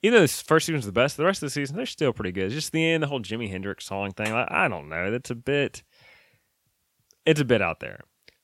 even though this first season is the best, the rest of the season, they're still pretty good. Just the end, the whole Jimi Hendrix song thing. Like, I don't know. That's a bit, it's a bit out there.